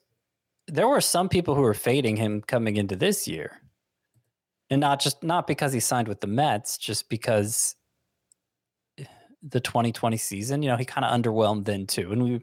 there were some people who were fading him coming into this year, and not just not because he signed with the Mets, just because the 2020 season. You know, he kind of underwhelmed then too, and we